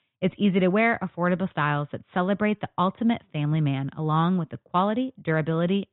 it's easy to wear, affordable styles that celebrate the ultimate family man, along with the quality, durability,